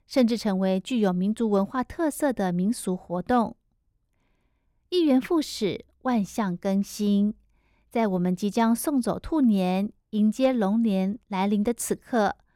甚至成为具有民族文化特色的民俗活动。一元复始，万象更新，在我们即将送走兔年、迎接龙年来临的此刻。